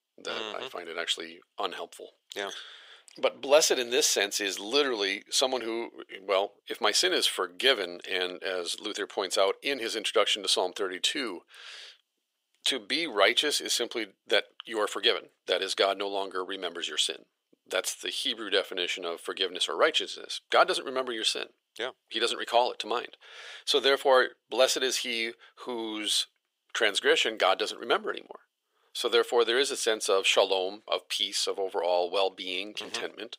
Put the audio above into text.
that mm-hmm. I find it actually unhelpful. Yeah but blessed in this sense is literally someone who well if my sin is forgiven and as luther points out in his introduction to psalm 32 to be righteous is simply that you are forgiven that is god no longer remembers your sin that's the hebrew definition of forgiveness or righteousness god doesn't remember your sin yeah he doesn't recall it to mind so therefore blessed is he whose transgression god doesn't remember anymore so, therefore, there is a sense of shalom, of peace, of overall well being, contentment,